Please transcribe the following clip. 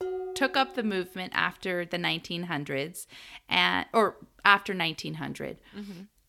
took up the movement after the 1900s and or after 1900